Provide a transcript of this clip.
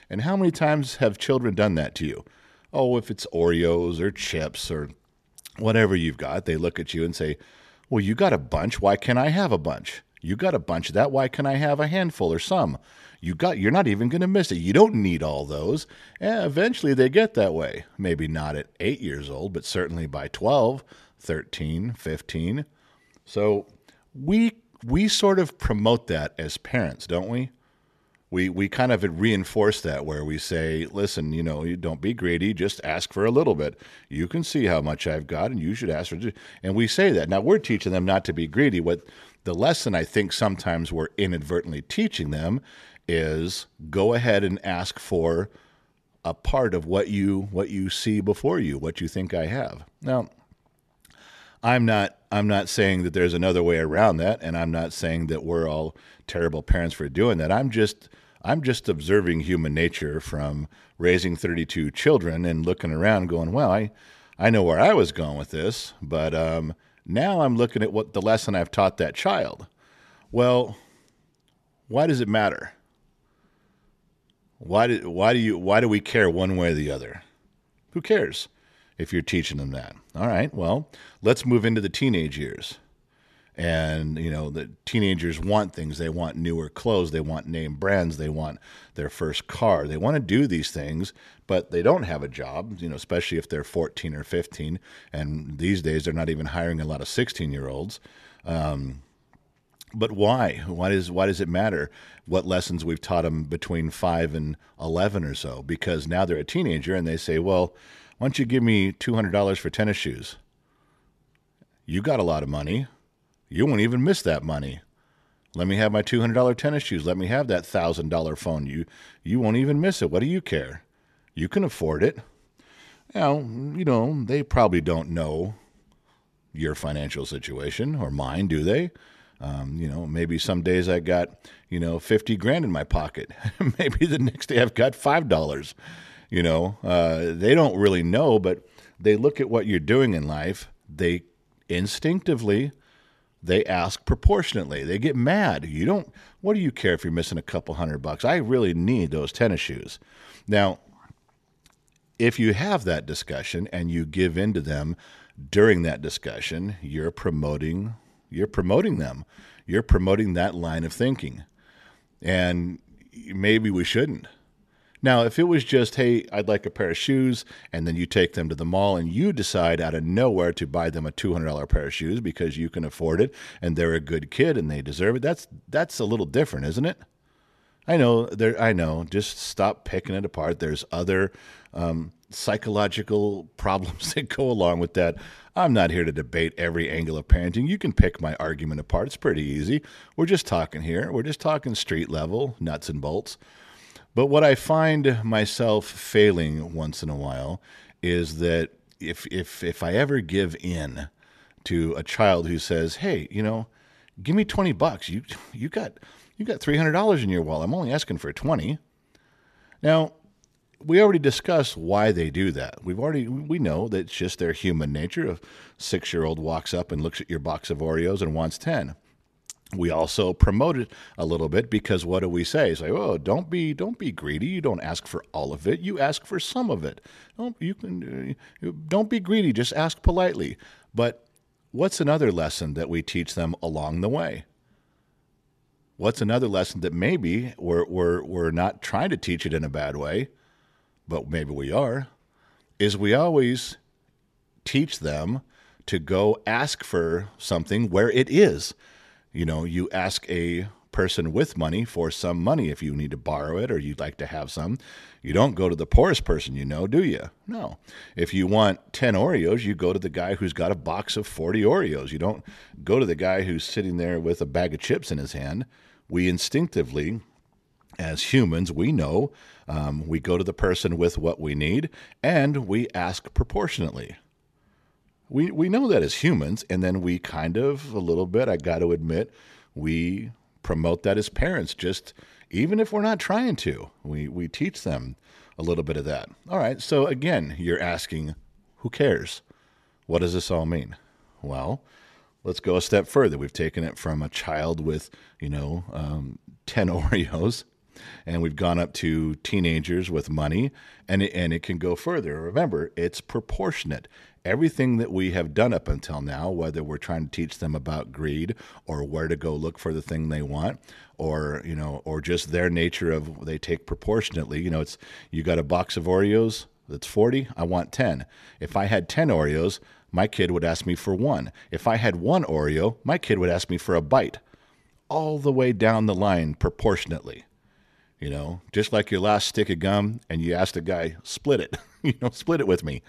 And how many times have children done that to you? Oh, if it's Oreos or chips or whatever you've got, they look at you and say, Well, you got a bunch. Why can't I have a bunch? You got a bunch of that. Why can't I have a handful or some? You got, you're got. you not even going to miss it. You don't need all those. And eventually, they get that way. Maybe not at eight years old, but certainly by 12, 13, 15. So we we sort of promote that as parents don't we we we kind of reinforce that where we say listen you know you don't be greedy just ask for a little bit you can see how much i've got and you should ask for this. and we say that now we're teaching them not to be greedy what the lesson i think sometimes we're inadvertently teaching them is go ahead and ask for a part of what you what you see before you what you think i have now I'm not, I'm not saying that there's another way around that and i'm not saying that we're all terrible parents for doing that i'm just, I'm just observing human nature from raising 32 children and looking around going well i, I know where i was going with this but um, now i'm looking at what the lesson i've taught that child well why does it matter why do, why do you why do we care one way or the other who cares if you're teaching them that, all right, well, let's move into the teenage years. And, you know, the teenagers want things. They want newer clothes. They want name brands. They want their first car. They want to do these things, but they don't have a job, you know, especially if they're 14 or 15. And these days, they're not even hiring a lot of 16 year olds. Um, but why? Why, is, why does it matter what lessons we've taught them between five and 11 or so? Because now they're a teenager and they say, well, do not you give me two hundred dollars for tennis shoes? You got a lot of money. You won't even miss that money. Let me have my two hundred dollar tennis shoes. Let me have that thousand dollar phone. You, you won't even miss it. What do you care? You can afford it. Now, you know they probably don't know your financial situation or mine, do they? Um, you know, maybe some days I got you know fifty grand in my pocket. maybe the next day I've got five dollars. You know uh, they don't really know, but they look at what you're doing in life they instinctively they ask proportionately they get mad you don't what do you care if you're missing a couple hundred bucks? I really need those tennis shoes. Now if you have that discussion and you give in to them during that discussion, you're promoting you're promoting them you're promoting that line of thinking and maybe we shouldn't. Now, if it was just, hey, I'd like a pair of shoes, and then you take them to the mall, and you decide out of nowhere to buy them a two hundred dollar pair of shoes because you can afford it, and they're a good kid and they deserve it. That's that's a little different, isn't it? I know. There, I know. Just stop picking it apart. There's other um, psychological problems that go along with that. I'm not here to debate every angle of parenting. You can pick my argument apart. It's pretty easy. We're just talking here. We're just talking street level nuts and bolts. But what I find myself failing once in a while is that if, if, if I ever give in to a child who says, Hey, you know, give me twenty bucks. You you got you got three hundred dollars in your wallet. I'm only asking for twenty. Now, we already discussed why they do that. We've already we know that it's just their human nature A six year old walks up and looks at your box of Oreos and wants ten. We also promote it a little bit because what do we say? It's like, oh, don't be, don't be greedy. You don't ask for all of it. You ask for some of it. Don't, you can don't be greedy. Just ask politely. But what's another lesson that we teach them along the way? What's another lesson that maybe we're we we're, we're not trying to teach it in a bad way, but maybe we are, is we always teach them to go ask for something where it is. You know, you ask a person with money for some money if you need to borrow it or you'd like to have some. You don't go to the poorest person, you know, do you? No. If you want 10 Oreos, you go to the guy who's got a box of 40 Oreos. You don't go to the guy who's sitting there with a bag of chips in his hand. We instinctively, as humans, we know um, we go to the person with what we need and we ask proportionately. We, we know that as humans, and then we kind of, a little bit, I got to admit, we promote that as parents, just even if we're not trying to. We, we teach them a little bit of that. All right, so again, you're asking, who cares? What does this all mean? Well, let's go a step further. We've taken it from a child with, you know, um, 10 Oreos, and we've gone up to teenagers with money, and it, and it can go further. Remember, it's proportionate. Everything that we have done up until now, whether we're trying to teach them about greed or where to go look for the thing they want, or you know, or just their nature of what they take proportionately. You know, it's you got a box of Oreos that's forty, I want ten. If I had ten Oreos, my kid would ask me for one. If I had one Oreo, my kid would ask me for a bite. All the way down the line proportionately you know just like your last stick of gum and you asked a guy split it you know split it with me